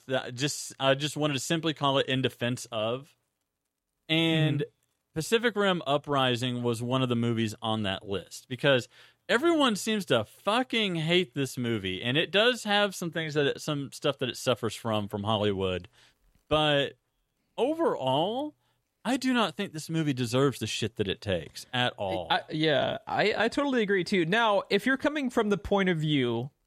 That I just, I just wanted to simply call it in defense of, and mm-hmm. Pacific Rim Uprising was one of the movies on that list because everyone seems to fucking hate this movie, and it does have some things that it, some stuff that it suffers from from Hollywood, but overall. I do not think this movie deserves the shit that it takes at all. I, yeah, I, I totally agree too. Now, if you're coming from the point of view,